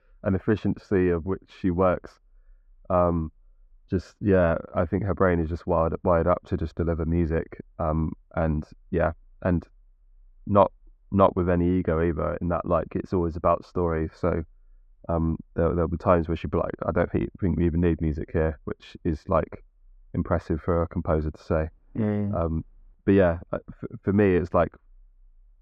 and efficiency of which she works. Um, just, yeah, I think her brain is just wired, wired up to just deliver music. Um, and yeah, and not not with any ego either, in that, like, it's always about story. So um, there'll, there'll be times where she'd be like, I don't think we even need music here, which is like impressive for a composer to say. Yeah, yeah. Um, but yeah, for, for me, it's like,